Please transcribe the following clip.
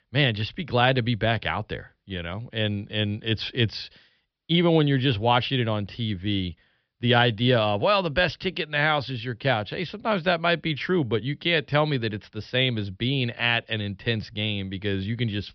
man, just be glad to be back out there. You know, and, and it's it's even when you're just watching it on TV, the idea of, well, the best ticket in the house is your couch. Hey, sometimes that might be true, but you can't tell me that it's the same as being at an intense game because you can just